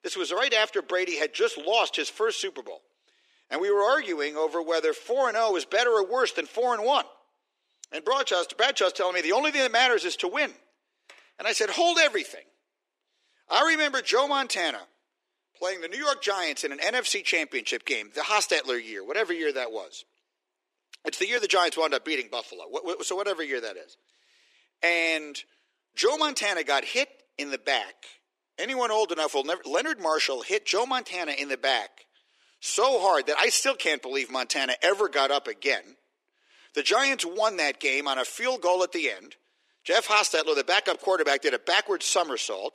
This was right after Brady had just lost his first Super Bowl, and we were arguing over whether four and zero is better or worse than four and one. And Bradshaw's telling me the only thing that matters is to win, and I said, "Hold everything." I remember Joe Montana playing the New York Giants in an NFC Championship game, the Hostetler year, whatever year that was. It's the year the Giants wound up beating Buffalo. So, whatever year that is. And Joe Montana got hit in the back. Anyone old enough will never. Leonard Marshall hit Joe Montana in the back so hard that I still can't believe Montana ever got up again. The Giants won that game on a field goal at the end. Jeff Hostetler, the backup quarterback, did a backward somersault,